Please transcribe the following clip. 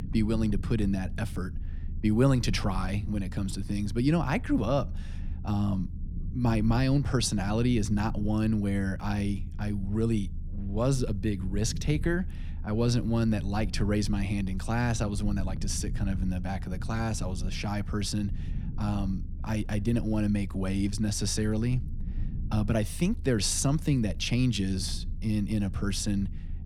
be willing to put in that effort, be willing to try when it comes to things. But you know, I grew up. Um, my, my own personality is not one where I I really was a big risk taker. I wasn't one that liked to raise my hand in class. I was one that liked to sit kind of in the back of the class. I was a shy person. Um, I I didn't want to make waves necessarily. Uh, but I think there's something that changes in in a person